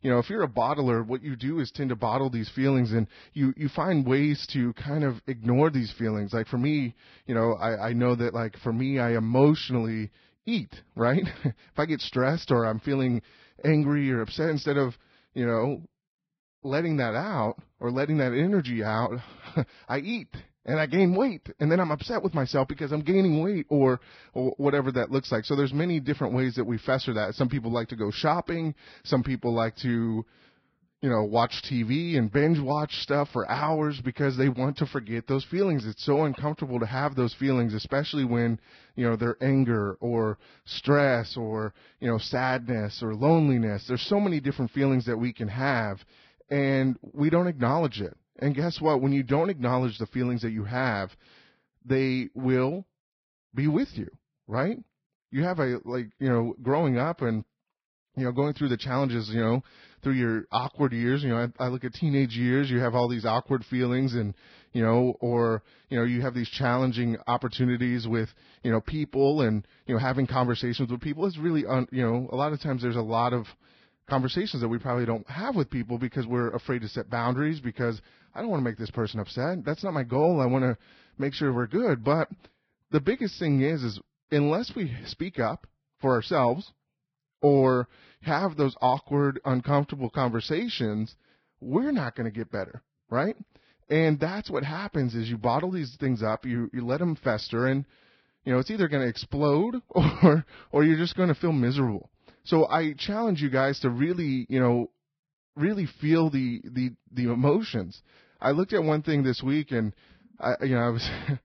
you know if you're a bottler what you do is tend to bottle these feelings and you you find ways to kind of ignore these feelings like for me you know i i know that like for me i emotionally eat right if i get stressed or i'm feeling angry or upset instead of you know letting that out or letting that energy out i eat and i gain weight and then i'm upset with myself because i'm gaining weight or, or whatever that looks like so there's many different ways that we fester that some people like to go shopping some people like to you know watch tv and binge watch stuff for hours because they want to forget those feelings it's so uncomfortable to have those feelings especially when you know their anger or stress or you know sadness or loneliness there's so many different feelings that we can have and we don't acknowledge it and guess what when you don't acknowledge the feelings that you have they will be with you right you have a like you know growing up and you know going through the challenges you know through your awkward years you know i, I look at teenage years you have all these awkward feelings and you know or you know you have these challenging opportunities with you know people and you know having conversations with people is really un, you know a lot of times there's a lot of conversations that we probably don't have with people because we're afraid to set boundaries because I don't want to make this person upset. That's not my goal. I want to make sure we're good, but the biggest thing is is unless we speak up for ourselves or have those awkward uncomfortable conversations, we're not going to get better, right? And that's what happens is you bottle these things up, you you let them fester and you know, it's either going to explode or or you're just going to feel miserable. So I challenge you guys to really, you know, really feel the the the emotions. I looked at one thing this week and I you know, I was